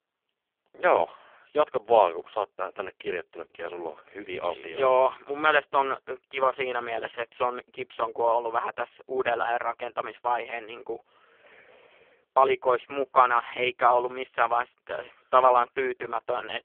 joo, jatka vaan, kun sä oot tänne kirjoittanutkin ja sulla on hyviä asioita. Joo, mun mielestä on kiva siinä mielessä, että se on Gibson, kun on ollut vähän tässä uudelleenrakentamisvaiheen rakentamisvaiheen niin palikois mukana, eikä ollut missään vaiheessa tavallaan tyytymätön,